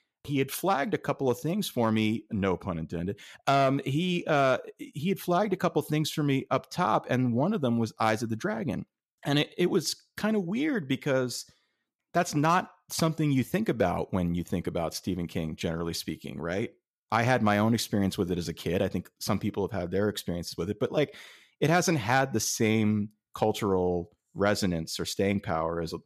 He had flagged a couple of things for me, no pun intended. Um, he uh, he had flagged a couple of things for me up top, and one of them was Eyes of the Dragon, and it, it was kind of weird because that's not something you think about when you think about stephen king generally speaking right i had my own experience with it as a kid i think some people have had their experiences with it but like it hasn't had the same cultural resonance or staying power as